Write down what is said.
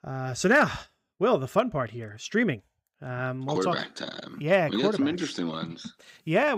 so now, Will, the fun part here, streaming um we'll quarterback talk- time yeah we